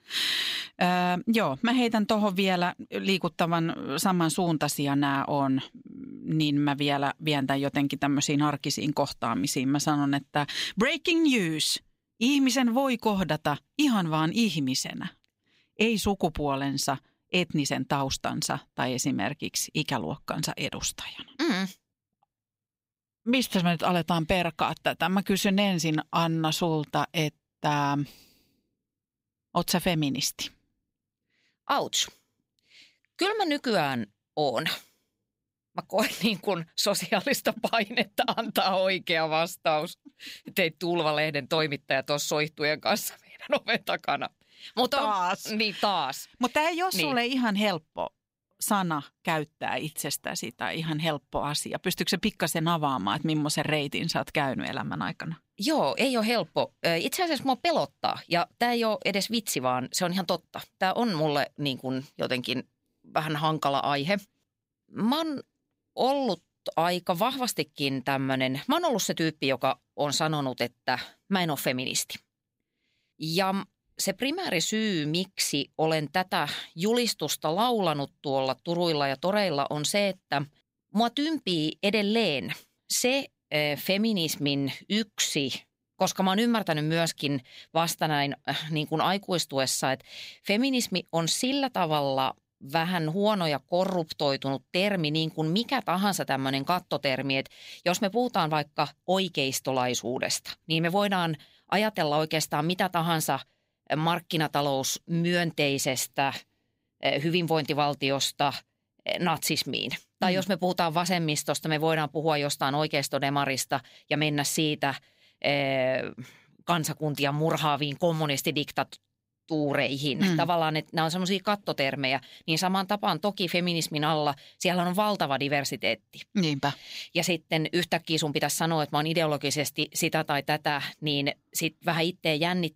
Öö, joo, mä heitän tuohon vielä liikuttavan saman suuntaisia nämä on, niin mä vielä vientäin jotenkin tämmöisiin harkisiin kohtaamisiin. Mä sanon, että breaking news! Ihmisen voi kohdata ihan vaan ihmisenä, ei sukupuolensa etnisen taustansa tai esimerkiksi ikäluokkansa edustajana. Mistäs mm. Mistä me nyt aletaan perkaa tätä? Mä kysyn ensin Anna sulta, että oot sä feministi? Ouch. Kyllä mä nykyään oon. Mä koen niin kuin sosiaalista painetta antaa oikea vastaus. Ettei tulvalehden toimittaja tuossa soihtujen kanssa meidän oven takana. Mutta, taas. On, niin taas. Mutta tämä ei ole niin. sulle ihan helppo sana käyttää itsestäsi tai ihan helppo asia. Pystyykö se pikkasen avaamaan, että millaisen reitin sä oot käynyt elämän aikana? Joo, ei ole helppo. Itse asiassa mua pelottaa ja tämä ei ole edes vitsi, vaan se on ihan totta. Tämä on mulle niin kuin jotenkin vähän hankala aihe. Mä ollut aika vahvastikin tämmöinen, mä ollut se tyyppi, joka on sanonut, että mä en ole feministi. Ja se syy, miksi olen tätä julistusta laulanut tuolla Turuilla ja Toreilla, on se, että mua tympii edelleen se feminismin yksi, koska mä oon ymmärtänyt myöskin vasta näin niin kuin aikuistuessa, että feminismi on sillä tavalla vähän huono ja korruptoitunut termi, niin kuin mikä tahansa tämmöinen kattotermi. Että jos me puhutaan vaikka oikeistolaisuudesta, niin me voidaan ajatella oikeastaan mitä tahansa... Markkinatalous myönteisestä hyvinvointivaltiosta natsismiin. Mm-hmm. Tai jos me puhutaan vasemmistosta, me voidaan puhua jostain oikeistodemarista ja mennä siitä eh, kansakuntia murhaaviin kommunistidiktat Hmm. Tavallaan, että nämä on semmoisia kattotermejä, niin saman tapaan toki feminismin alla siellä on valtava diversiteetti. Niinpä. Ja sitten yhtäkkiä sun pitäisi sanoa, että mä oon ideologisesti sitä tai tätä, niin sitten vähän itseä